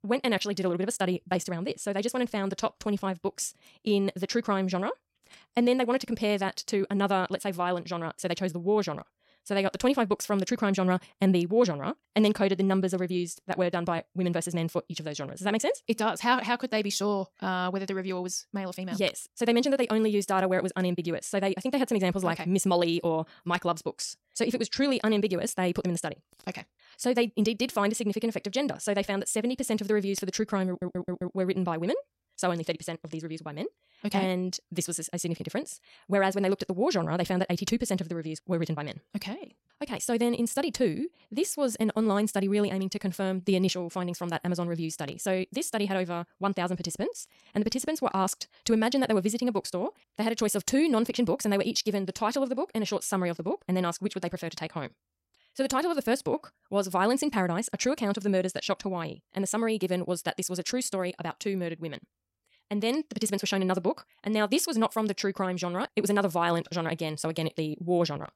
went and actually did a little bit of a study based around this. So they just went and found the top twenty five books in the true crime genre. And then they wanted to compare that to another, let's say, violent genre. So they chose the war genre. So they got the 25 books from the true crime genre and the war genre, and then coded the numbers of reviews that were done by women versus men for each of those genres. Does that make sense? It does. How, how could they be sure uh, whether the reviewer was male or female? Yes. So, they mentioned that they only used data where it was unambiguous. So, they, I think they had some examples like okay. Miss Molly or Mike Loves books. So, if it was truly unambiguous, they put them in the study. Okay. So, they indeed did find a significant effect of gender. So, they found that 70% of the reviews for The True Crime were written by women. So, only 30% of these reviews were by men. Okay. And,. This was a significant difference. Whereas when they looked at the war genre, they found that 82% of the reviews were written by men. Okay. Okay. So then in study two, this was an online study really aiming to confirm the initial findings from that Amazon review study. So this study had over 1,000 participants, and the participants were asked to imagine that they were visiting a bookstore. They had a choice of two non-fiction books and they were each given the title of the book and a short summary of the book and then asked which would they prefer to take home. So the title of the first book was Violence in Paradise: A True Account of the Murders that Shocked Hawaii and the summary given was that this was a true story about two murdered women. And then the participants were shown another book and now this was not from the true crime genre it was another violent genre again so again it, the war genre.